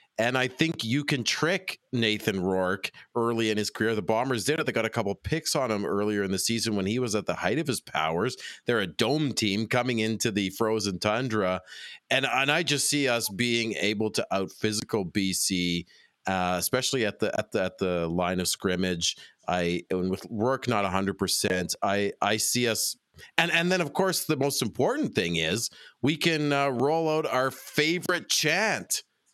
and i think you can trick nathan rourke early in his career the bombers did it they got a couple of picks on him earlier in the season when he was at the height of his powers they're a dome team coming into the frozen tundra and, and I just see us being able to out physical BC uh, especially at the, at the at the line of scrimmage. I and with work not hundred percent. I I see us and and then of course the most important thing is we can uh, roll out our favorite chant